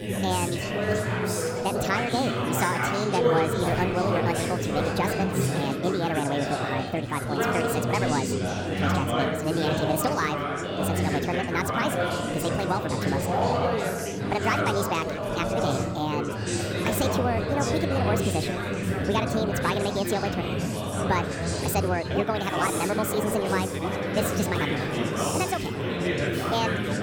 and that entire game we saw a team that was either unwilling or unable to make adjustments, and Indiana ran away with it behind 35 points or 36, whatever it was, from Trace Jackson Davis. An Indiana team that is still alive in the NCAA tournament, and not surprisingly, because they played well for about two months now. But I'm driving my niece back after the game, and I say to her, You know, we could be in a worse position. We got a team that's probably going to make the NCAA tournament. But I said to her, You're going to have a lot of memorable seasons in your life. This just might not be one of them. And that's okay. And